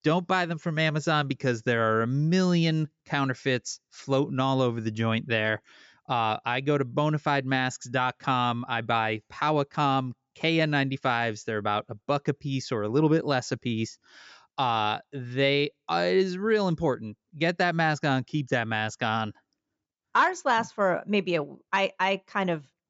Don't buy them from Amazon because there are a million counterfeits floating all over the joint there. Uh, I go to bonafidemasks.com, I buy Powacom KN95s. They're about a buck a piece or a little bit less a piece uh they uh, it is real important get that mask on keep that mask on ours last for maybe a i i kind of